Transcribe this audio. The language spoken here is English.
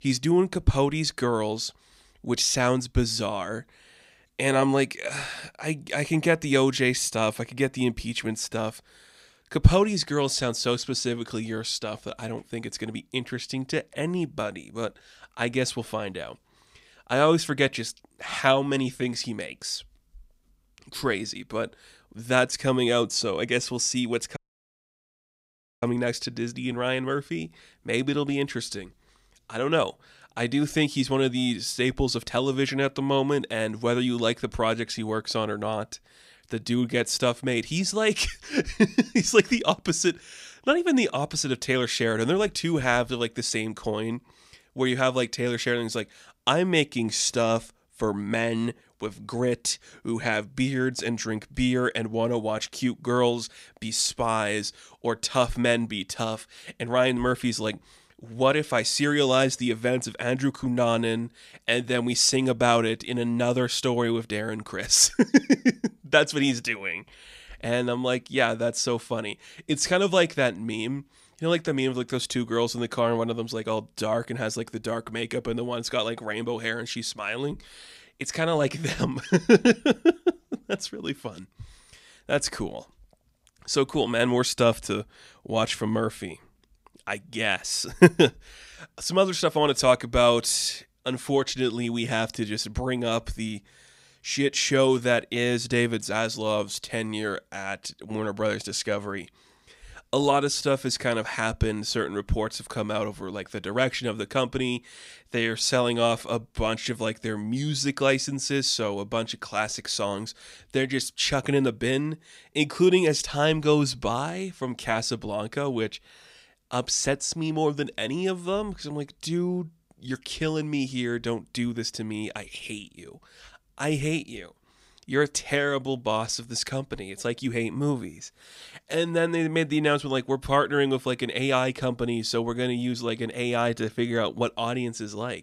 He's doing Capote's girls, which sounds bizarre. And I'm like, I I can get the OJ stuff. I can get the impeachment stuff. Capote's girls sounds so specifically your stuff that I don't think it's going to be interesting to anybody. But I guess we'll find out. I always forget just how many things he makes. Crazy, but that's coming out, so I guess we'll see what's coming next to Disney and Ryan Murphy. Maybe it'll be interesting. I don't know. I do think he's one of the staples of television at the moment, and whether you like the projects he works on or not, the dude gets stuff made. He's like He's like the opposite, not even the opposite of Taylor Sheridan. And they're like two halves of like the same coin where you have like Taylor Sheridan's like, I'm making stuff. For men with grit who have beards and drink beer and want to watch cute girls be spies or tough men be tough. And Ryan Murphy's like, What if I serialize the events of Andrew Cunanan and then we sing about it in another story with Darren Chris? that's what he's doing. And I'm like, Yeah, that's so funny. It's kind of like that meme. You know like the meme of like those two girls in the car and one of them's like all dark and has like the dark makeup and the one's got like rainbow hair and she's smiling? It's kinda like them. That's really fun. That's cool. So cool, man. More stuff to watch from Murphy. I guess. Some other stuff I want to talk about. Unfortunately, we have to just bring up the shit show that is David Zaslov's tenure at Warner Brothers Discovery a lot of stuff has kind of happened certain reports have come out over like the direction of the company they're selling off a bunch of like their music licenses so a bunch of classic songs they're just chucking in the bin including as time goes by from Casablanca which upsets me more than any of them cuz i'm like dude you're killing me here don't do this to me i hate you i hate you you're a terrible boss of this company. It's like you hate movies. And then they made the announcement like we're partnering with like an AI company so we're going to use like an AI to figure out what audience is